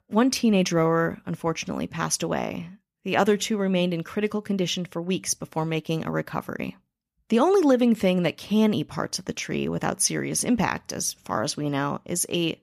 One teenage rower unfortunately passed away. The other two remained in critical condition for weeks before making a recovery. The only living thing that can eat parts of the tree without serious impact, as far as we know, is a